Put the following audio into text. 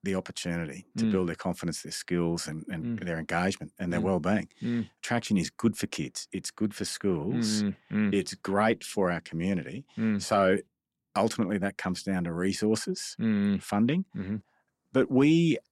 the opportunity to mm. build their confidence their skills and, and mm. their engagement and their mm. well-being mm. attraction is good for kids it's good for schools mm-hmm. mm. it's great for our community mm. so ultimately that comes down to resources mm. funding mm-hmm. but we